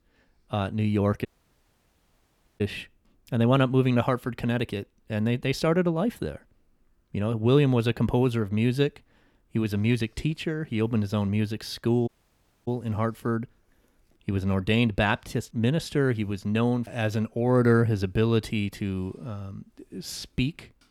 uh, New Yorkish. And they wound up moving to Hartford, Connecticut, and they, they started a life there. You know, William was a composer of music. He was a music teacher. He opened his own music school in Hartford. He was an ordained Baptist minister. He was known as an orator, his ability to um, speak.